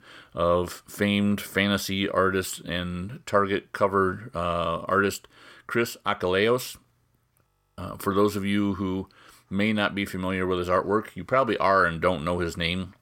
of famed fantasy artist and Target cover uh, artist Chris Akaleos. Uh, for those of you who may not be familiar with his artwork, you probably are and don't know his name.